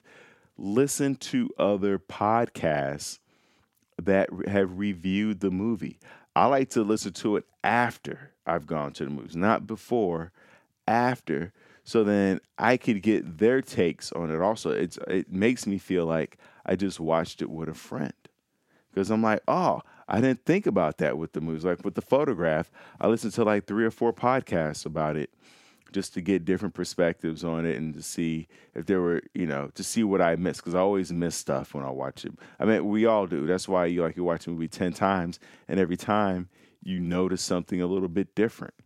listen to other podcasts that have reviewed the movie. I like to listen to it after I've gone to the movies, not before. After so, then I could get their takes on it. Also, it's it makes me feel like I just watched it with a friend, because I'm like, oh, I didn't think about that with the movies. Like with the photograph, I listened to like three or four podcasts about it, just to get different perspectives on it and to see if there were, you know, to see what I missed because I always miss stuff when I watch it. I mean, we all do. That's why you like you watch a movie ten times, and every time you notice something a little bit different.